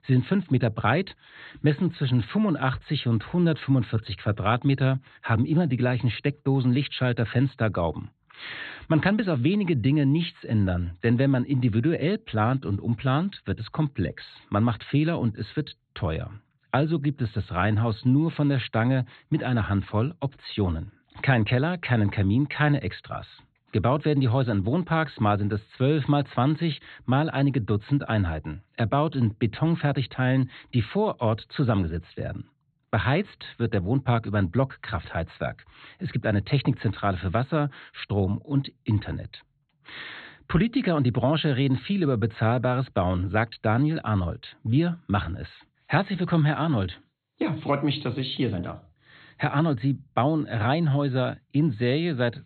Sie sind fünf Meter breit, messen zwischen 85 und 145 Quadratmeter, haben immer die gleichen Steckdosen, Lichtschalter, Fenster, Gauben. Man kann bis auf wenige Dinge nichts ändern, denn wenn man individuell plant und umplant, wird es komplex. Man macht Fehler und es wird teuer. Also gibt es das Reihenhaus nur von der Stange mit einer Handvoll Optionen: Kein Keller, keinen Kamin, keine Extras. Gebaut werden die Häuser in Wohnparks, mal sind es 12, mal 20, mal einige Dutzend Einheiten. Erbaut in Betonfertigteilen, die vor Ort zusammengesetzt werden. Beheizt wird der Wohnpark über ein Blockkraftheizwerk. Es gibt eine Technikzentrale für Wasser, Strom und Internet. Politiker und die Branche reden viel über bezahlbares Bauen, sagt Daniel Arnold. Wir machen es. Herzlich willkommen, Herr Arnold. Ja, freut mich, dass ich hier sein darf. Herr Arnold, Sie bauen Reihenhäuser in Serie seit